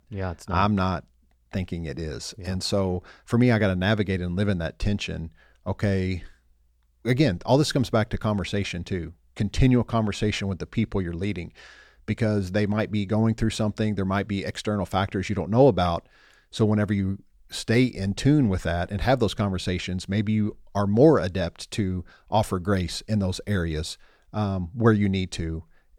Yeah, it's. Not. I'm not thinking it is, yeah. and so for me, I got to navigate and live in that tension. Okay, again, all this comes back to conversation too. Continual conversation with the people you're leading, because they might be going through something. There might be external factors you don't know about. So whenever you stay in tune with that and have those conversations maybe you are more adept to offer grace in those areas um, where you need to